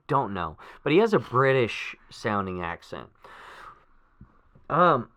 don't know but he has a british sounding accent um